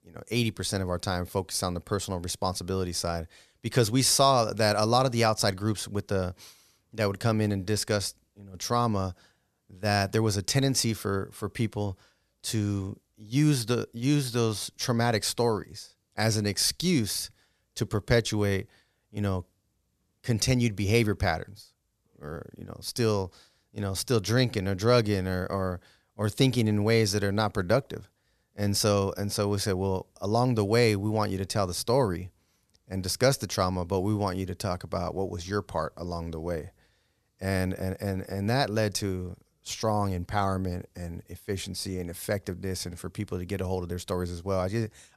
you know, 80% of our time focused on the personal responsibility side because we saw that a lot of the outside groups with the, that would come in and discuss you know, trauma that there was a tendency for, for people to use, the, use those traumatic stories as an excuse to perpetuate you know, continued behavior patterns or you know, still, you know, still drinking or drugging or, or, or thinking in ways that are not productive and so, and so we said, well, along the way, we want you to tell the story, and discuss the trauma, but we want you to talk about what was your part along the way, and and and and that led to strong empowerment and efficiency and effectiveness, and for people to get a hold of their stories as well. I just,